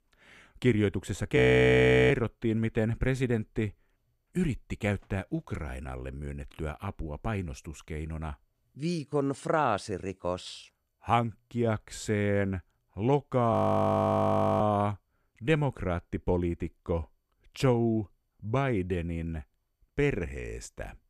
Kirjoituksessa kerrottiin, miten presidentti yritti käyttää Ukrainalle myönnettyä apua painostuskeinona. Viikon fraasirikos hankkiakseen lokaa demokraattipoliitikko Joe Bidenin perheestä.